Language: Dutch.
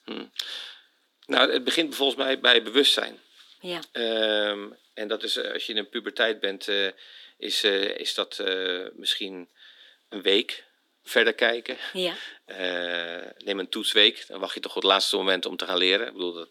Mm. Nou, het begint volgens mij bij bewustzijn. Ja. Um, en dat is, als je in een puberteit bent, uh, is, uh, is dat uh, misschien een week verder kijken. Ja. Uh, neem een toetsweek. Dan wacht je toch op het laatste moment om te gaan leren. Ik bedoel,